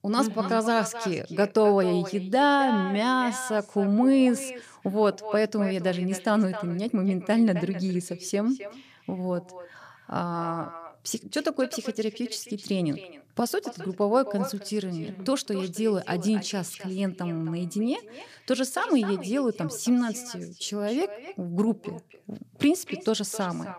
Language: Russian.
У нас uh-huh. по-казахски готовая еда, мясо, кумыс. Вот, Поэтому я даже не стану это менять. Моментально другие совсем. Вот. А, псих, что такое психотерапевтический тренинг? По сути, это групповое консультирование. Uh-huh. То, что я делаю один час с клиентом наедине, то же самое я делаю с 17 человек в группе. В принципе, то же самое.